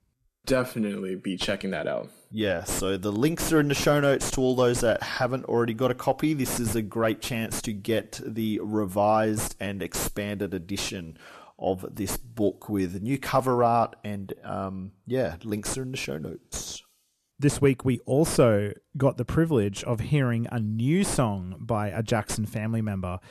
Definitely be checking that out. Yeah, so the links are in the show notes to all those that haven't already got a copy. This is a great chance to get the revised and expanded edition of this book with new cover art and um yeah, links are in the show notes. This week, we also got the privilege of hearing a new song by a Jackson family member.